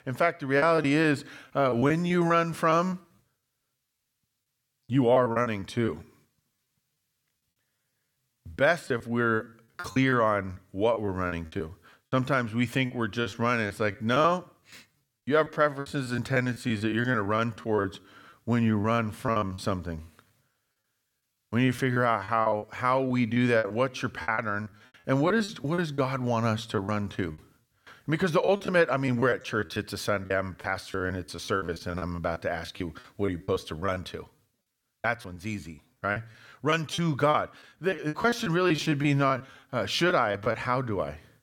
In fact, the reality is uh, when you run from, you are running to. Best if we're clear on what we're running to. Sometimes we think we're just running. It's like, no. You have preferences and tendencies that you're going to run towards when you run from something. When you figure out how, how we do that, what's your pattern, and what, is, what does God want us to run to? Because the ultimate, I mean, we're at church, it's a Sunday, I'm a pastor, and it's a service, and I'm about to ask you, what are you supposed to run to? That one's easy, right? Run to God. The, the question really should be not uh, should I, but how do I?